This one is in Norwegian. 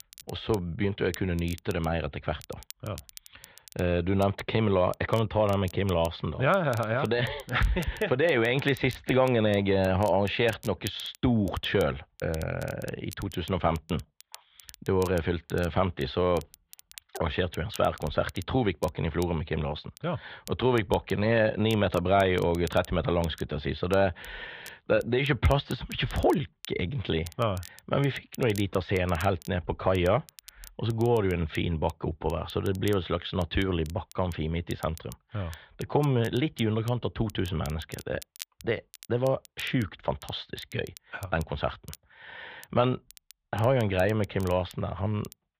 Og så begynte jeg å kunne nyte det mer etter hvert. da. Ja. Du nevnte Kim, La jeg kan ta den med Kim Larsen. da. Ja, ja, ja. For, det, for det er jo egentlig siste gangen jeg har arrangert noe stort sjøl, uh, i 2015. Det året jeg fylte 50, arrangerte så... vi en svær konsert i Trovikbakken i Florø med Kim Larsen. Ja. Trovikbakken er 9 meter brei og 30 meter lang, skulle si. Så det, det, det er ikke plass til så mye folk, egentlig. Nei. Men vi fikk noe Elita-scene helt ned på kaia, og så går det jo en fin bakke oppover. Så det blir jo en slags naturlig bakke midt i sentrum. Ja. Det kom litt i underkant av 2000 mennesker. Det, det, det var sjukt fantastisk gøy, ja. den konserten. Men jeg har jo en greie med Kim Larsen der. Han,